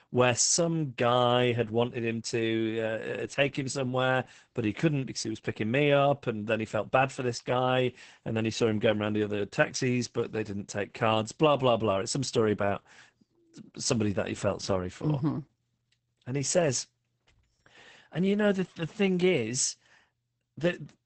where some guy had wanted him to uh, take him somewhere, but he couldn't because he was picking me up. And then he felt bad for this guy. And then he saw him going around the other taxis, but they didn't take cards, blah, blah, blah. It's some story about somebody that he felt sorry for. Mm-hmm. And he says, and you know, the, the thing is. That